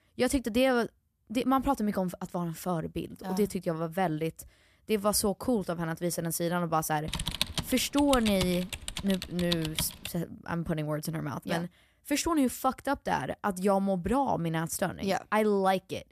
jag tyckte det var, man pratar mycket om att vara en förebild ja. och det tyckte jag var väldigt, det var så coolt av henne att visa den sidan och bara så här. Förstår ni, nu, nu I'm putting words in her mouth, yeah. men förstår ni hur fucked up det är att jag mår bra av min ätstörning? Yeah. I like it,